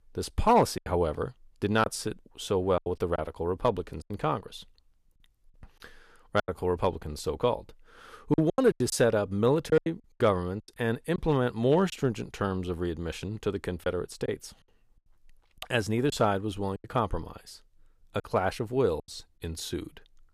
This policy, however, did not sit so well with the Radical Republicans in Congress (radical Republicans so-called), who wanted to set up military governments and implement more stringent terms of readmission to the Confederate States. As neither side was willing to compromise, a clash of wills ensued.